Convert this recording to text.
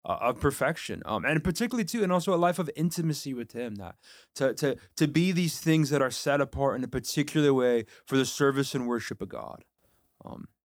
uh, of perfection um, and particularly too and also a life of intimacy with him that to, to, to be these things that are set apart in a particular way for the service and worship of god um,